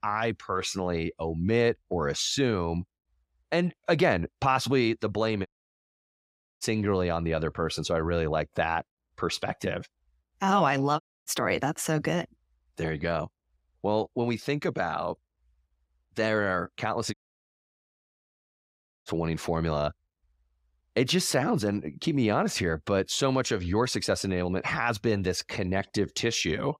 I personally omit or assume? And again, possibly the blame is singularly on the other person. So, I really like that perspective. Oh, I love story. That's so good. There you go. Well, when we think about there are countless examples successful winning formula. It just sounds, and keep me honest here, but so much of your success enablement has been this connective tissue,